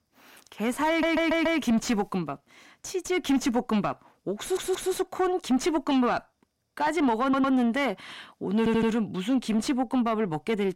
게살 김치볶음밥, 치즈 김치볶음밥, 옥수수 콘 김치볶음밥까지 먹었는데 오늘은 무슨 김치볶음밥을 먹게